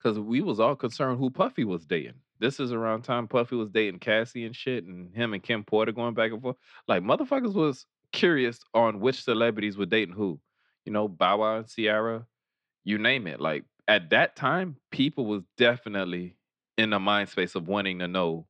we was all concerned who Puffy was dating. This is around time Puffy was dating Cassie and shit, and him and Kim Porter going back and forth. Like motherfuckers was curious on which celebrities were dating who, you know, Bawa and Sierra, you name it. Like at that time, people was definitely in the mind space of wanting to know